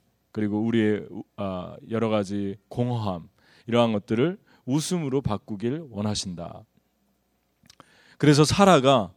그리고 우리의 여러 가지 공허함, 이러한 것들을 웃음으로 바꾸길 원하신다. 그래서 사라가